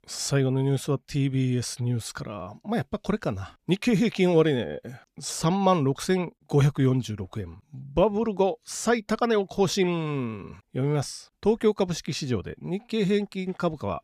。最後のニュースは TBS ニュースから。まあやっぱこれかな。日経平均は3万6千546円バブル後最高値を更新読みます東京株式市場で日経平均株価は